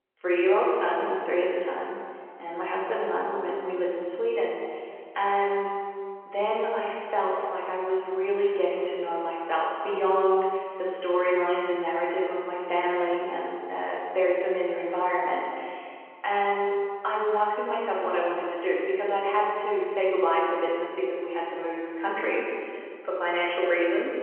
3-year-old son he was 3 at the time and my husband and I we went we lived in Sweden and then I felt like I was really getting to know myself beyond the storylines and narrative of my family and a very familiar environment. And I was asking myself what I wanted to do because I'd had to say goodbye to the business because we had to move countries for financial reasons.